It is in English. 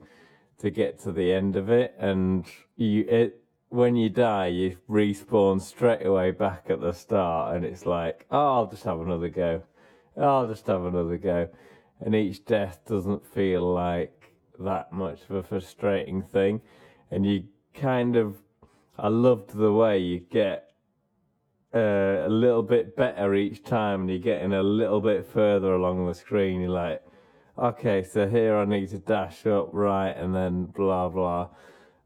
to get to the end of it, and you, it, when you die, you respawn straight away back at the start, and it's like, oh, I'll just have another go, oh, I'll just have another go. And each death doesn't feel like that much of a frustrating thing, and you kind of, I loved the way you get. Uh, a little bit better each time and you're getting a little bit further along the screen you're like okay so here I need to dash up right and then blah blah